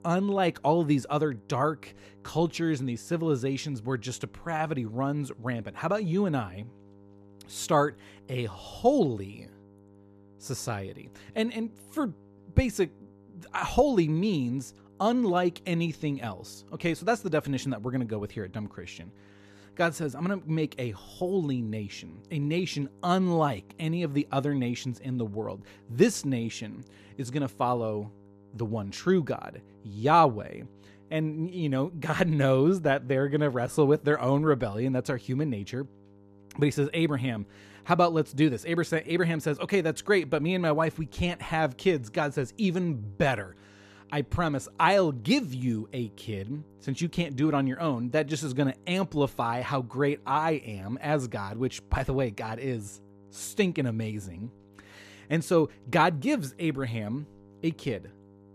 unlike all of these other dark cultures and these civilizations where just depravity runs rampant. How about you and I start a holy society? And and for basic holy means Unlike anything else. Okay, so that's the definition that we're going to go with here at Dumb Christian. God says, I'm going to make a holy nation, a nation unlike any of the other nations in the world. This nation is going to follow the one true God, Yahweh. And, you know, God knows that they're going to wrestle with their own rebellion. That's our human nature. But He says, Abraham, how about let's do this? Abraham says, Okay, that's great, but me and my wife, we can't have kids. God says, Even better. I promise I'll give you a kid since you can't do it on your own. That just is going to amplify how great I am as God, which, by the way, God is stinking amazing. And so God gives Abraham a kid,